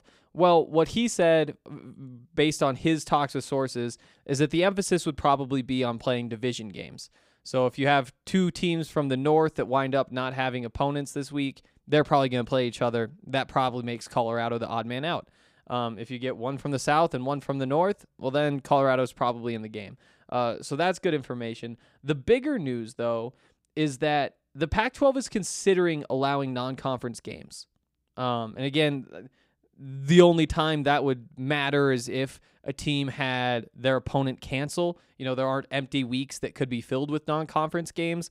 Well, what he said based on his talks with sources is that the emphasis would probably be on playing division games. So if you have two teams from the North that wind up not having opponents this week, they're probably going to play each other. That probably makes Colorado the odd man out. Um, if you get one from the South and one from the North, well, then Colorado's probably in the game. Uh, so that's good information. The bigger news, though, is that the Pac 12 is considering allowing non conference games. Um, and again, the only time that would matter is if a team had their opponent cancel. You know, there aren't empty weeks that could be filled with non conference games,